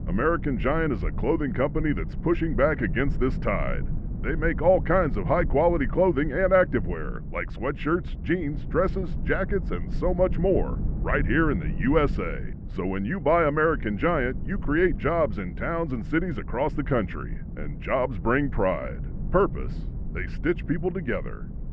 American Giant is a clothing company that's pushing back against this tide. They make all kinds of high-quality clothing and activewear, like sweatshirts, jeans, dresses, jackets, and so much more, right here in the USA. So when you buy American Giant, you create jobs in towns and cities across the country, and jobs bring pride, purpose. They stitch people together.